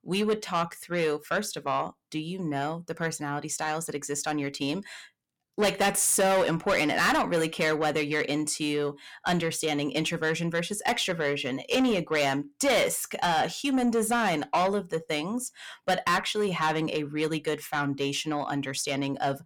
we would talk through, first of all, do you know the personality styles that exist on your team? Like, that's so important. And I don't really care whether you're into understanding introversion versus extroversion, Enneagram, Disc, uh, human design, all of the things, but actually having a really good foundational understanding of